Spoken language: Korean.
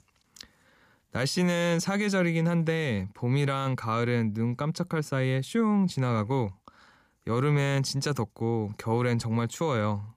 날씨는 사계절이긴 한데 봄이랑 가을은 눈 깜짝할 사이에 슝 지나가고 여름엔 진짜 덥고 겨울엔 정말 추워요.